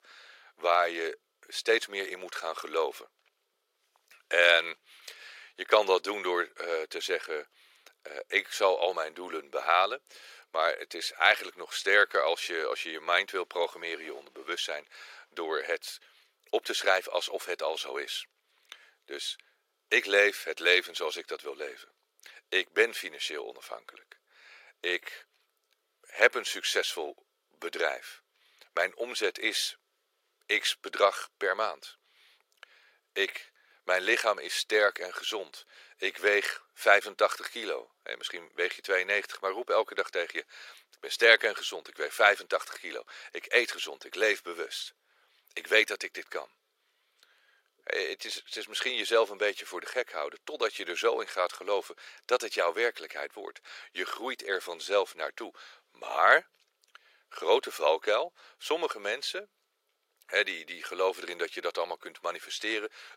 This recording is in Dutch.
...waar je steeds meer in moet gaan geloven. En je kan dat doen door uh, te zeggen, uh, ik zal al mijn doelen behalen. Maar het is eigenlijk nog sterker als je als je, je mind wil programmeren, je onderbewustzijn... ...door het op te schrijven alsof het al zo is. Dus ik leef het leven zoals ik dat wil leven... Ik ben financieel onafhankelijk. Ik heb een succesvol bedrijf. Mijn omzet is x bedrag per maand. Ik, mijn lichaam is sterk en gezond. Ik weeg 85 kilo. Hey, misschien weeg je 92, maar roep elke dag tegen je: Ik ben sterk en gezond. Ik weeg 85 kilo. Ik eet gezond. Ik leef bewust. Ik weet dat ik dit kan. Het is, het is misschien jezelf een beetje voor de gek houden, totdat je er zo in gaat geloven dat het jouw werkelijkheid wordt. Je groeit er vanzelf naartoe. Maar grote valkuil, sommige mensen hè, die, die geloven erin dat je dat allemaal kunt manifesteren,